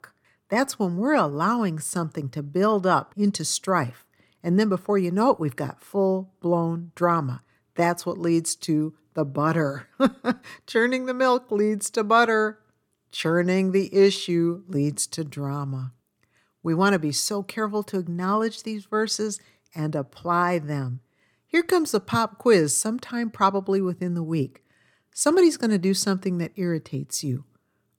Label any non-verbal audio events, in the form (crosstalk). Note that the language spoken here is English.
That's when we're allowing something to build up into strife. And then before you know it, we've got full blown drama. That's what leads to the butter. (laughs) churning the milk leads to butter, churning the issue leads to drama. We want to be so careful to acknowledge these verses. And apply them. Here comes a pop quiz sometime probably within the week. Somebody's going to do something that irritates you.